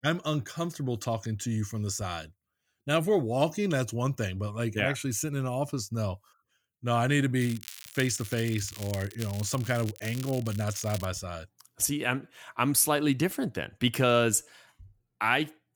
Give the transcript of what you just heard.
I'm uncomfortable talking to you from the side. Now, if we're walking, that's one thing, but like yeah. actually sitting in the office, no, no, I need to be face to face or you know some kind of angle, but not side by side. See, I'm I'm slightly different then because I